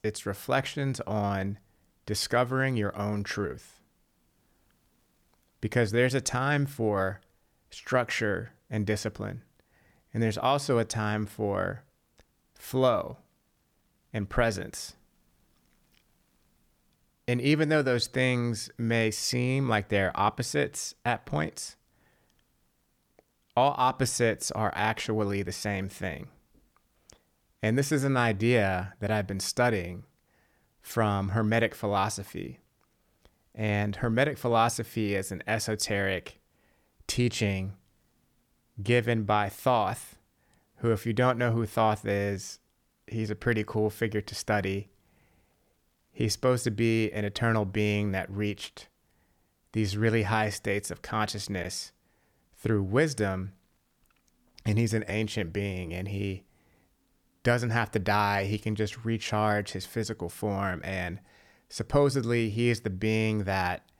it's reflections on discovering your own truth. Because there's a time for structure and discipline. And there's also a time for flow and presence. And even though those things may seem like they're opposites at points, all opposites are actually the same thing. And this is an idea that I've been studying from Hermetic philosophy. And Hermetic philosophy is an esoteric teaching. Given by Thoth, who, if you don't know who Thoth is, he's a pretty cool figure to study. He's supposed to be an eternal being that reached these really high states of consciousness through wisdom. And he's an ancient being and he doesn't have to die. He can just recharge his physical form. And supposedly, he is the being that